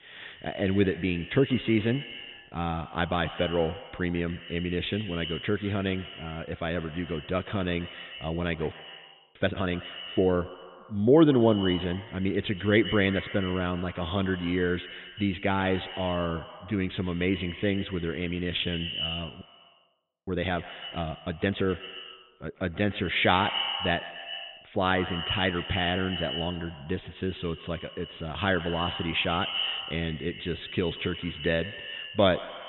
And with it being Turkey season, uh, I buy federal premium ammunition when I go turkey hunting, uh, if I ever do go duck hunting, uh, when I go pheasant hunting for more than one reason. I mean, it's a great brand that's been around like hundred years. These guys are doing some amazing things with their ammunition uh, where they have, uh, a denser a, a denser shot that flies in tighter patterns at longer distances so it's like a, it's a higher velocity shot and it just kills turkeys dead but